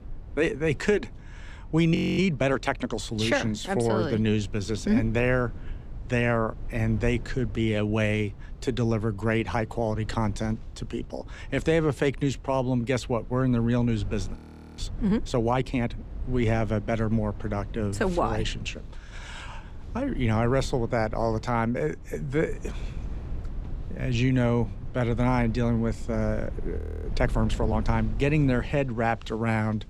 They, they could. We need better technical solutions sure, for the news business, mm-hmm. and they're there, and they could be a way to deliver great, high-quality content to people. If they have a fake news problem, guess what? We're in the real news business. Mm-hmm. So why can't we have a better, more productive so relationship? Why? I, you know, I wrestle with that all the time. The. As you know better than I, dealing with uh, tech firms for a long time, getting their head wrapped around